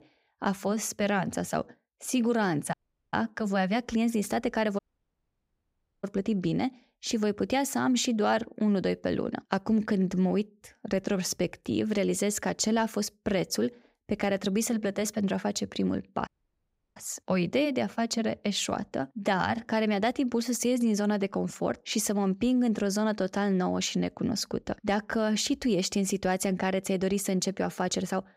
a fost speranța sau siguranța că voi avea clienți din state care vor plăti bine și voi putea să am și doar 1-2 pe lună. Acum când mă uit retrospectiv, realizez că acela a fost prețul pe care trebuie să-l plătesc pentru a face primul pas. O idee de afacere eșuată, dar care mi-a dat impulsul să ies din zona de confort și să mă împing într-o zonă total nouă și necunoscută. Dacă și tu ești în situația în care ți-ai dorit să începi o afacere sau